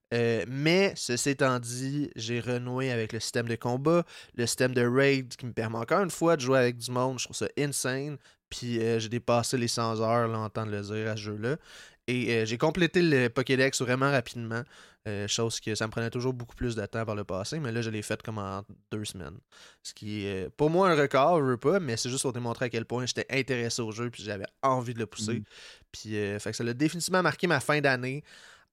Euh, mais ceci étant dit, j'ai renoué avec le système de combat, le système de raid qui me permet encore une fois de jouer avec du monde. Je trouve ça insane. Puis euh, j'ai dépassé les 100 heures, là, en temps de le dire à ce jeu-là. Et euh, j'ai complété le Pokédex vraiment rapidement. Euh, chose que ça me prenait toujours beaucoup plus de temps par le passé. Mais là, je l'ai fait comme en deux semaines. Ce qui est euh, pour moi un record, je veux pas. Mais c'est juste pour te à quel point j'étais intéressé au jeu puis j'avais envie de le pousser. Mm. Puis euh, fait ça l'a définitivement marqué ma fin d'année.